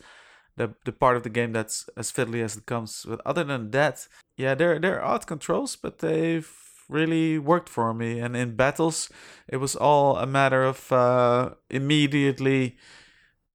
the the part of the game that's as fiddly as it comes but other than that yeah they're they're odd controls but they've really worked for me and in battles it was all a matter of uh immediately